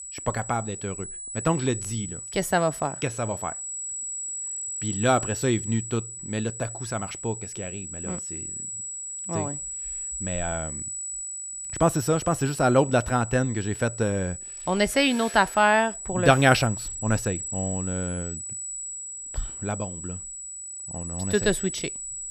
Je suis pas capable d'être heureux. Mettons que je le dis, là. Qu'est-ce que ça va faire? Qu'est-ce que ça va faire? Puis là, après ça, il est venu tout. Mais là, tout coup, ça marche pas. Qu'est-ce qui arrive? Mais là, hmm. c'est. Ouais. Mais euh, je pense que c'est ça, je pense que c'est juste à l'aube de la trentaine que j'ai fait euh, On essaye une autre affaire pour le dernière chance. On essaye On euh, la bombe là. On, puis on tout, a puis tout a switché.